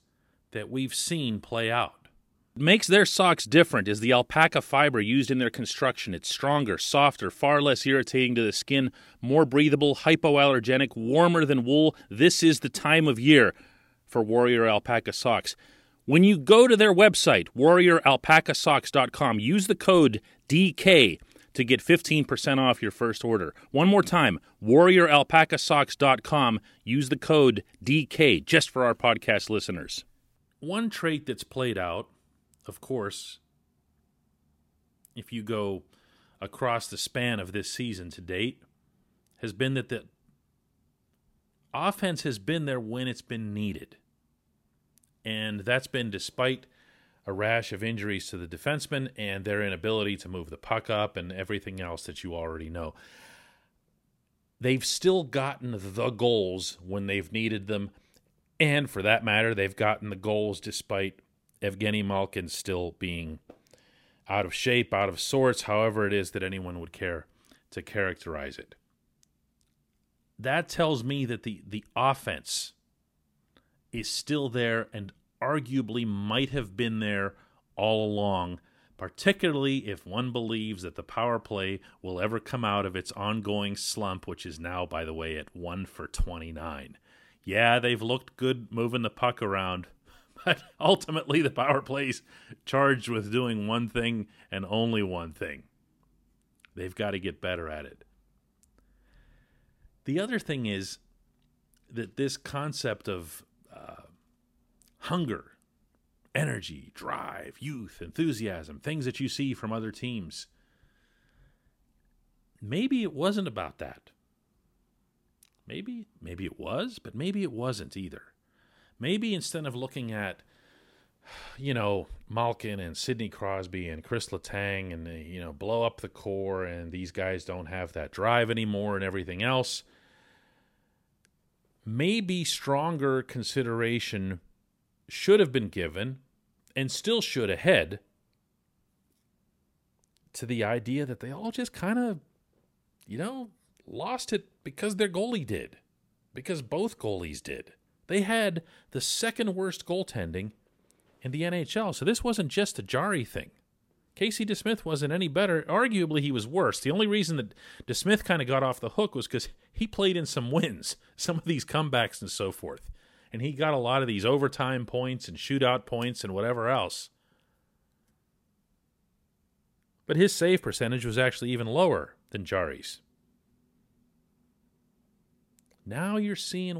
that we've seen play out. What makes their socks different is the alpaca fiber used in their construction. It's stronger, softer, far less irritating to the skin, more breathable, hypoallergenic, warmer than wool. This is the time of year for Warrior Alpaca Socks. When you go to their website, warrioralpacasocks.com, use the code DK to get 15% off your first order. One more time, warrioralpacasocks.com, use the code DK just for our podcast listeners. One trait that's played out, of course, if you go across the span of this season to date, has been that the offense has been there when it's been needed and that's been despite a rash of injuries to the defensemen and their inability to move the puck up and everything else that you already know they've still gotten the goals when they've needed them and for that matter they've gotten the goals despite Evgeny Malkin still being out of shape out of sorts however it is that anyone would care to characterize it that tells me that the the offense is still there and arguably might have been there all along particularly if one believes that the power play will ever come out of its ongoing slump which is now by the way at 1 for 29 yeah they've looked good moving the puck around but ultimately the power plays charged with doing one thing and only one thing they've got to get better at it the other thing is that this concept of Hunger, energy, drive, youth, enthusiasm, things that you see from other teams. Maybe it wasn't about that. Maybe, maybe it was, but maybe it wasn't either. Maybe instead of looking at, you know, Malkin and Sidney Crosby and Chris Latang and, they, you know, blow up the core and these guys don't have that drive anymore and everything else, maybe stronger consideration. Should have been given and still should ahead to the idea that they all just kind of, you know, lost it because their goalie did, because both goalies did. They had the second worst goaltending in the NHL. So this wasn't just a jarry thing. Casey DeSmith wasn't any better. Arguably, he was worse. The only reason that DeSmith kind of got off the hook was because he played in some wins, some of these comebacks and so forth. And he got a lot of these overtime points and shootout points and whatever else. But his save percentage was actually even lower than Jari's. Now you're seeing